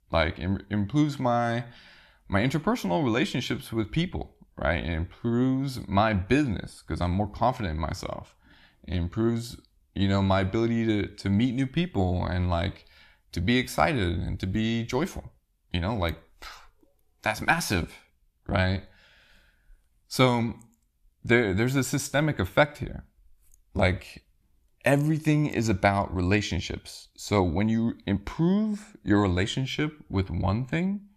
Like it improves my my interpersonal relationships with people, right? It improves my business because I'm more confident in myself. It improves you know my ability to to meet new people and like to be excited and to be joyful you know like that's massive right so there there's a systemic effect here like everything is about relationships so when you improve your relationship with one thing